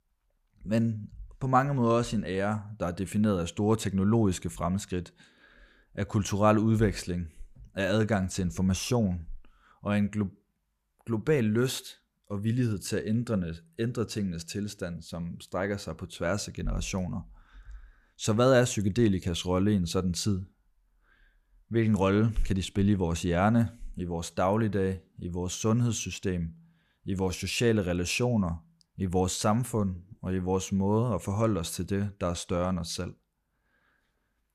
Men på mange måder også en ære, der er defineret af store teknologiske fremskridt, af kulturel udveksling, af adgang til information og af en glo- global lyst og villighed til at ændre, nes- ændre tingenes tilstand, som strækker sig på tværs af generationer. Så hvad er psykedelikas rolle i en sådan tid? Hvilken rolle kan de spille i vores hjerne, i vores dagligdag, i vores sundhedssystem, i vores sociale relationer, i vores samfund? og i vores måde at forholde os til det, der er større end os selv.